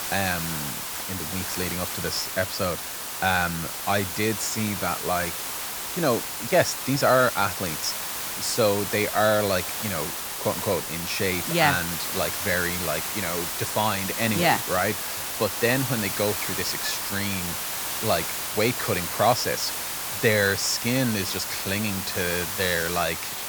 um in the weeks leading up to this episode um i did see that like you know yes these are athletes so they are like you know quote unquote in shape yeah. and like very like you know defined anyway yeah. right but then when they go through this extreme like weight cutting process their skin is just clinging to their like